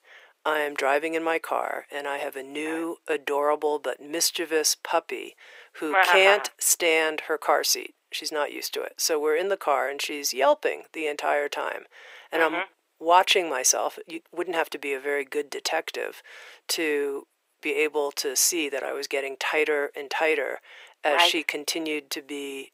I am driving in my car and I have a new, yeah. adorable, but mischievous puppy who can't stand her car seat. She's not used to it. So we're in the car and she's yelping the entire time. And mm-hmm. I'm Watching myself, you wouldn't have to be a very good detective to be able to see that I was getting tighter and tighter as right. she continued to be